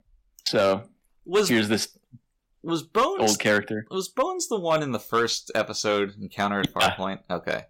so Was- here's this was Bones old character? Was Bones the one in the first episode encountered yeah. at Farpoint? Okay.